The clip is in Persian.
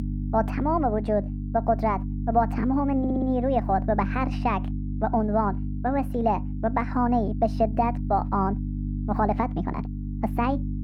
با تمام وجود و قدرت و با تمام نیروی خود و به هر شکل و عنوان و وسیله و بهانه‌ای به شدت با آن مخالفت می کند و سعی